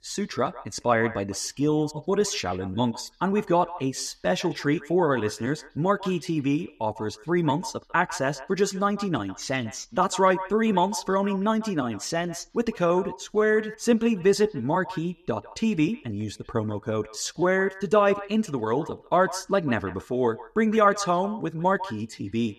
Sutra, inspired by the skills of what is Shaolin Monks. And we've got a special treat for our listeners. Marquee TV offers three months of access for just 99 cents. That's right, three months for only 99 cents with the code SQUARED. Simply visit marquee.tv and use the promo code SQUARED to dive into the world of arts like never before. Bring the arts home with Marquee TV.